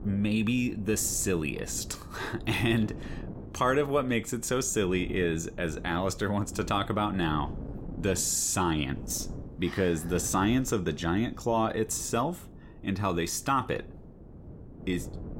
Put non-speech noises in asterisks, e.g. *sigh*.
maybe the silliest. *laughs* and part of what makes it so silly is, as Alistair wants to talk about now, the science. Because the science of the giant claw itself. And how they stop it is